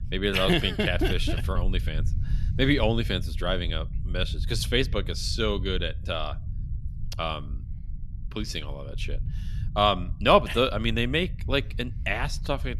Maybe I was being catfished for OnlyFans. Maybe OnlyFans is driving up messages because Facebook is so good at, uh, um, policing all of that shit. Um, no, but the, I mean, they make like an ass tough, a